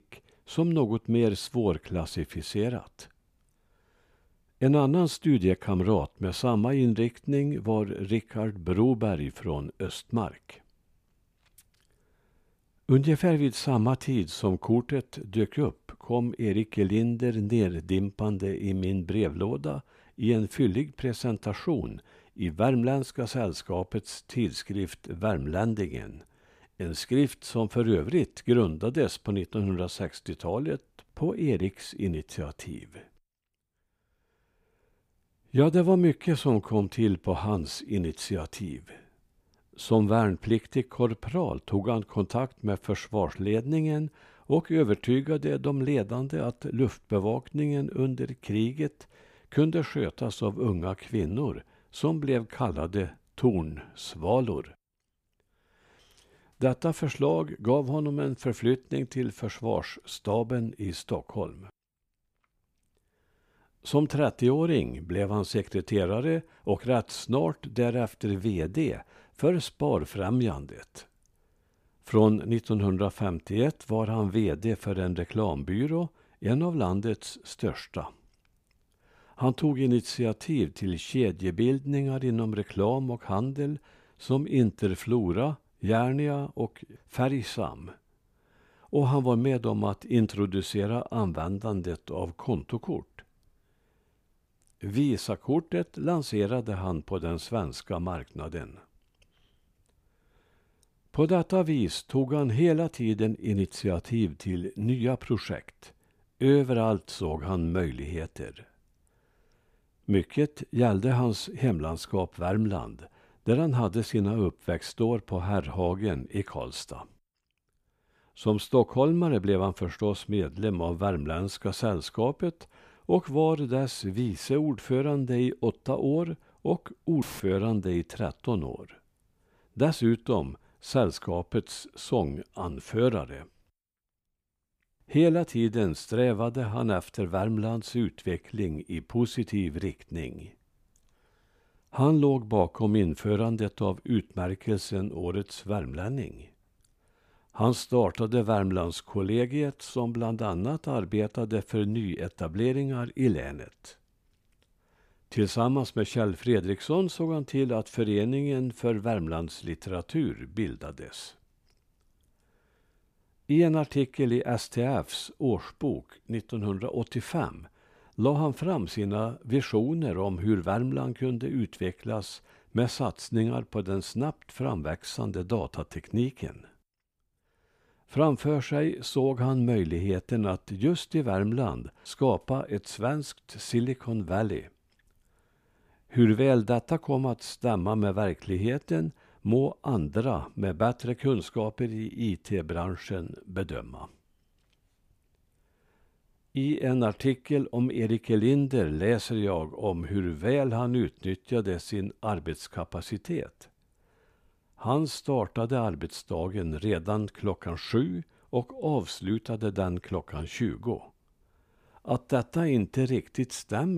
som något mer svårklassificerat. En annan studiekamrat med samma inriktning var Richard Broberg från Östmark. Ungefär vid samma tid som kortet dök upp kom Erik Linder neddimpande i min brevlåda i en fyllig presentation i Värmländska sällskapets tidskrift Värmländingen. En skrift som för övrigt grundades på 1960-talet på Eriks initiativ. Ja, det var mycket som kom till på hans initiativ. Som värnpliktig korpral tog han kontakt med försvarsledningen och övertygade de ledande att luftbevakningen under kriget kunde skötas av unga kvinnor som blev kallade tornsvalor. Detta förslag gav honom en förflyttning till försvarsstaben i Stockholm. Som 30-åring blev han sekreterare och rätt snart därefter VD för Sparfrämjandet. Från 1951 var han VD för en reklambyrå, en av landets största. Han tog initiativ till kedjebildningar inom reklam och handel som Interflora, Jernia och Färgsam. Och han var med om att introducera användandet av kontokort. Visakortet lanserade han på den svenska marknaden. På detta vis tog han hela tiden initiativ till nya projekt. Överallt såg han möjligheter. Mycket gällde hans hemlandskap Värmland där han hade sina uppväxtår på Herrhagen i Karlstad. Som stockholmare blev han förstås medlem av Värmländska sällskapet och var dess vice ordförande i åtta år och ordförande i tretton år. Dessutom sällskapets sånganförare. Hela tiden strävade han efter Värmlands utveckling i positiv riktning. Han låg bakom införandet av utmärkelsen Årets Värmlänning. Han startade Värmlandskollegiet som bland annat arbetade för nyetableringar i länet. Tillsammans med Kjell Fredriksson såg han till att Föreningen för Värmlandslitteratur bildades. I en artikel i STFs årsbok 1985 lade han fram sina visioner om hur Värmland kunde utvecklas med satsningar på den snabbt framväxande datatekniken. Framför sig såg han möjligheten att just i Värmland skapa ett svenskt Silicon Valley. Hur väl detta kom att stämma med verkligheten må andra med bättre kunskaper i IT-branschen bedöma. I en artikel om Erik Elinder läser jag om hur väl han utnyttjade sin arbetskapacitet. Han startade arbetsdagen redan klockan sju och avslutade den klockan tjugo. Att detta inte riktigt